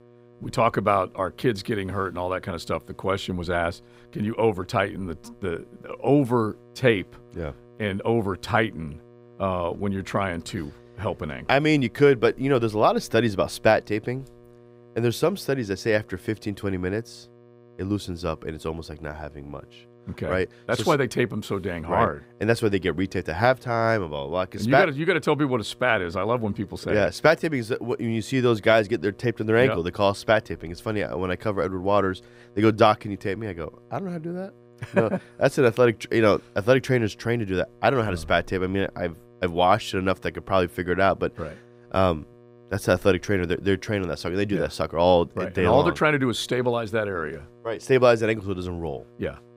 we talk about our kids getting hurt and all that kind of stuff the question was asked can you over tighten the, the, the over tape yeah. and over tighten uh, when you're trying to help an ankle i mean you could but you know there's a lot of studies about spat taping and there's some studies that say after 15 20 minutes it loosens up and it's almost like not having much Okay. Right. That's so, why they tape them so dang hard, right. and that's why they get retaped at halftime of a lot. You got to tell people what a spat is. I love when people say, "Yeah, that. spat taping." is what, When you see those guys get their taped on their ankle, yep. they call it spat taping. It's funny when I cover Edward Waters, they go, "Doc, can you tape me?" I go, "I don't know how to do that." You know, that's an athletic. Tra- you know, athletic trainers trained to do that. I don't know how uh-huh. to spat tape. I mean, I've i watched it enough that I could probably figure it out. But right, um, that's an athletic trainer. They're, they're trained on that sucker. They do yeah. that sucker all right. day. And all long. they're trying to do is stabilize that area. Right. Stabilize that ankle so it doesn't roll. Yeah.